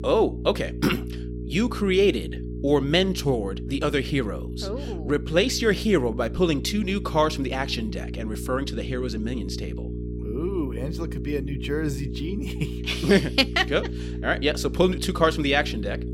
oh okay you created or mentored the other heroes. Ooh. Replace your hero by pulling two new cards from the action deck and referring to the heroes and minions table. Ooh, Angela could be a New Jersey genie. cool. All right, yeah, so pull two cards from the action deck